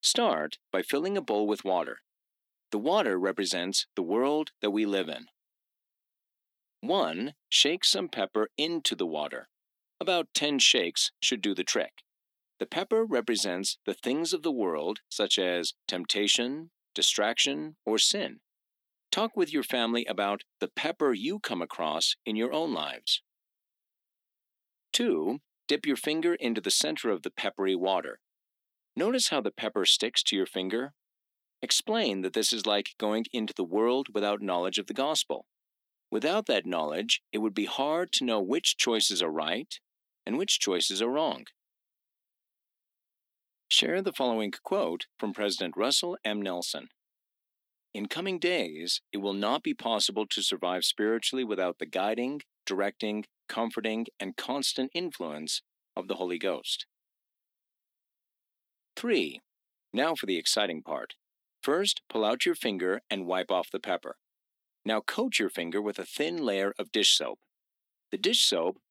Start by filling a bowl with water. The water represents the world that we live in. 1. Shake some pepper into the water. About 10 shakes should do the trick. The pepper represents the things of the world, such as temptation, distraction, or sin. Talk with your family about the pepper you come across in your own lives. 2. Dip your finger into the center of the peppery water. Notice how the pepper sticks to your finger? Explain that this is like going into the world without knowledge of the gospel. Without that knowledge, it would be hard to know which choices are right and which choices are wrong. Share the following quote from President Russell M. Nelson In coming days, it will not be possible to survive spiritually without the guiding, directing, comforting, and constant influence of the Holy Ghost. 3. Now for the exciting part. First, pull out your finger and wipe off the pepper. Now, coat your finger with a thin layer of dish soap. The dish soap